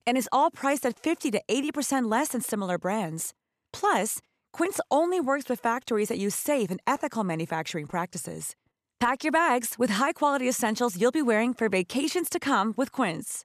And is all priced at 50 to 80% less than similar brands. Plus, Quince only works with factories that use safe and ethical manufacturing practices. Pack your bags with high-quality essentials you'll be wearing for vacations to come with Quince.